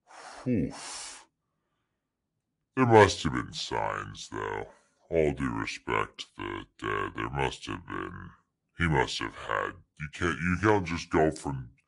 Whew. There must have been signs though. All due respect to the dead. There must have been he must have had you can't you can't just go from